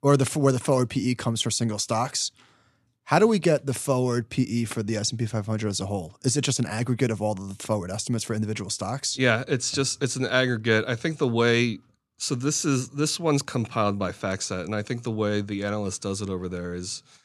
or the where the forward PE comes for single stocks. How do we get the forward PE for the S and P 500 as a whole? Is it just an aggregate of all the forward estimates for individual stocks? Yeah, it's just it's an aggregate. I think the way. So this is this one's compiled by FactSet, and I think the way the analyst does it over there is,